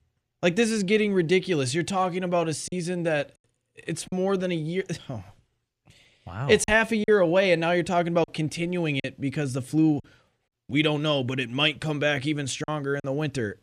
Like, this is getting ridiculous. You're talking about a season that it's more than a year. Oh. wow! It's half a year away, and now you're talking about continuing it because the flu... We don't know, but it might come back even stronger in the winter